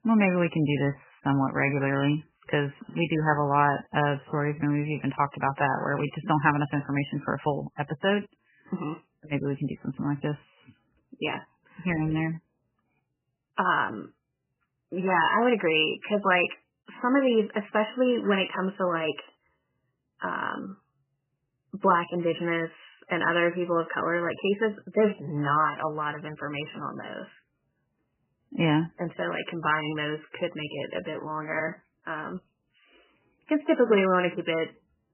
well maybe we can do this somewhat regularly because we do have a lot of stories i mean we've even talked about that where we just don't have enough information for a full episode mm-hmm. so maybe we can do something like this yeah here and there um, yeah, I would agree because like some of these, especially when it comes to like um black indigenous and other people of color like cases, there's not a lot of information on those, yeah, and so like combining those could make it a bit longer um because typically we want to keep it